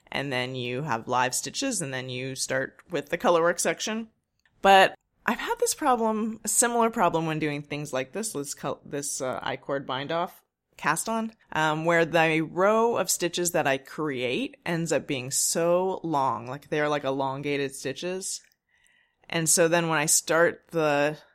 and then you have live stitches and then you start with the color work section. But I've had this problem, a similar problem when doing things like this. Let's call this, uh, I-cord bind off cast on, um, where the row of stitches that I create ends up being so long, like they're like elongated stitches. And so then when I start the